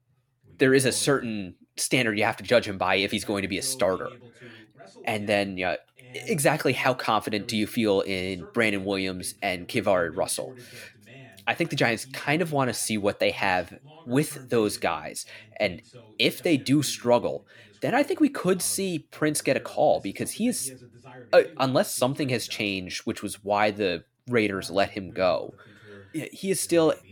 there is a certain standard you have to judge him by if he's going to be a starter. And then, yeah, you know, exactly how confident do you feel in Brandon Williams and Kivari Russell? I think the Giants kind of want to see what they have with those guys. And if they do struggle, then I think we could see Prince get a call because he is uh, unless something has changed, which was why the Raiders let him go, he is still